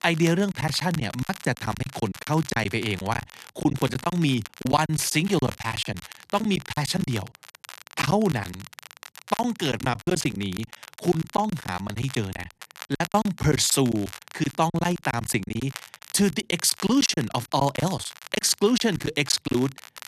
ไอเดียเรื่อง passion เนี่ยมักจะทำให้คนเข้าใจไปเองว่าคุณควรจะต้องมี one singular passion ต้องมี passion เดียวเท่านั้นต้องเกิดมาเพื่อสิ่งนี้คุณต้องหามันให้เจอนะและต้อง pursue คือต้องไล่ตามสิ่งนี้ to the exclusion of all else exclusion คือ exclude